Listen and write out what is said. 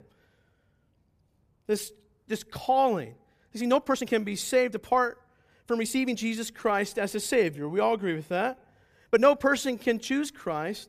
This, this calling, you see, no person can be saved apart from receiving Jesus Christ as his Savior. We all agree with that. But no person can choose Christ